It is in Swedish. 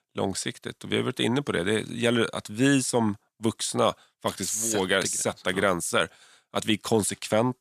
långsiktigt? Och Vi har varit inne på det, det gäller att vi som vuxna faktiskt vågar sätta gränser. Att vi är